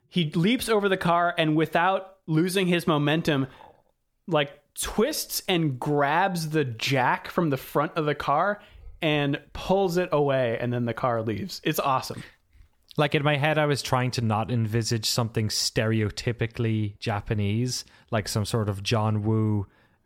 He leaps over the car and without losing his momentum, like twists and grabs the jack from the front of the car and pulls it away. And then the car leaves. It's awesome. Like in my head, I was trying to not envisage something stereotypically Japanese, like some sort of John Woo,